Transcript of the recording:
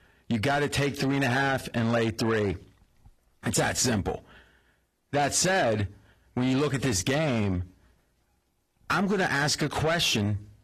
you got to take three and a half and lay three it's that simple that said when you look at this game i'm going to ask a question